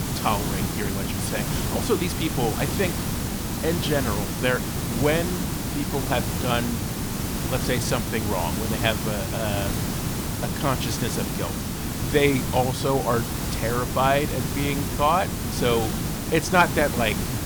tolerate hearing what you're saying also these people i think in general, there when people have done, let's say something wrong, when they have a a, a consciousness of guilt, they also are terrified at being caught. So mm. it's not that like